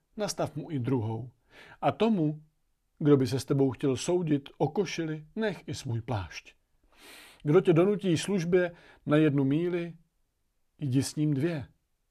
nastav mu i druhou. A tomu, kdo by se s tebou chtěl soudit okošili, nech i svůj plášť. Kdo tě donutí službě na jednu míli, jdi s ním dvě.